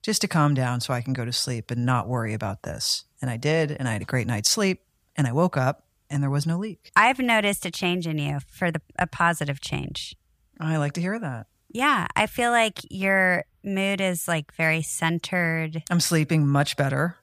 just to calm down so I can go to sleep and not worry about this. And I did. And I had a great night's sleep and I woke up and there was no leak. I've noticed a change in you for the, a positive change. I like to hear that. Yeah, I feel like your mood is like very centered. I'm sleeping much better.